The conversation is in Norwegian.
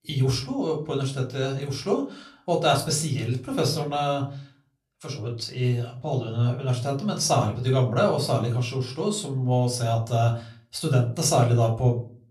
i Oslo, og på universitetet i Oslo, og at det er spesielt professorene, for så vidt på alle universitetene, men særlig på de gamle, og særlig kanskje i Oslo, som må se at studentene, særlig da på